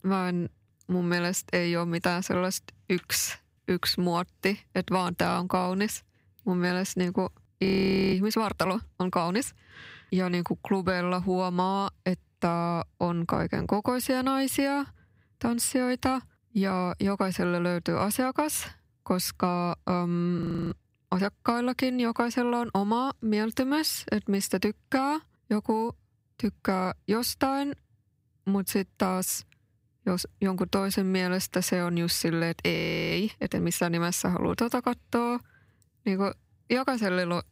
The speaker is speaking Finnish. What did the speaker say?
mä en, mun mielestä ei ole mitään sellaista yksi Yksi muotti, että vaan tää on kaunis. Mun mielestä niin kuin ihmisvartalo on kaunis. Ja niin kuin klubeilla huomaa, että on kaiken kokoisia naisia tanssijoita. Ja jokaiselle löytyy asiakas, koska äm, asiakkaillakin jokaisella on oma mieltymys, että mistä tykkää. Joku tykkää jostain, mutta sitten taas... Jos jonkun toisen mielestä se on just silleen, että ei, ettei missään nimessä halua tota katsoa. Niin jokaiselle